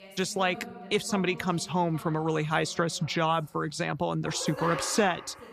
Just like if somebody comes home from a really high stress job, for example, and they're super upset,